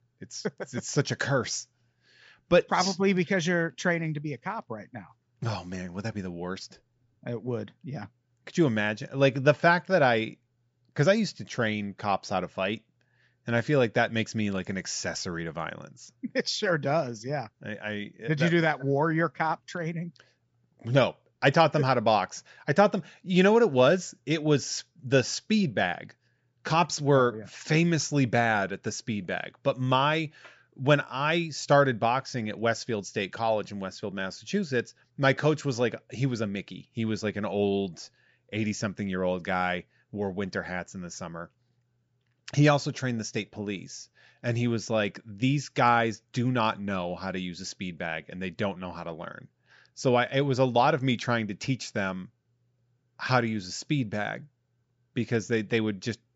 It's it's such a curse. But probably because you're training to be a cop right now. Oh man, would that be the worst? It would. Yeah. Could you imagine, like the fact that I, because I used to train cops how to fight and i feel like that makes me like an accessory to violence it sure does yeah i, I did that, you do that warrior cop training no i taught them how to box i taught them you know what it was it was the speed bag cops were famously bad at the speed bag but my when i started boxing at westfield state college in westfield massachusetts my coach was like he was a mickey he was like an old 80 something year old guy wore winter hats in the summer he also trained the state police and he was like these guys do not know how to use a speed bag and they don't know how to learn so i it was a lot of me trying to teach them how to use a speed bag because they they would just